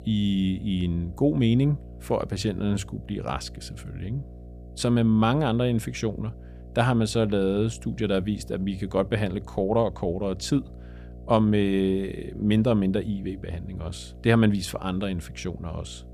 i, i, en god mening for, at patienterne skulle blive raske selvfølgelig. Ikke? som med mange andre infektioner, der har man så lavet studier, der har vist, at vi kan godt behandle kortere og kortere tid, og med mindre og mindre IV-behandling også. Det har man vist for andre infektioner også.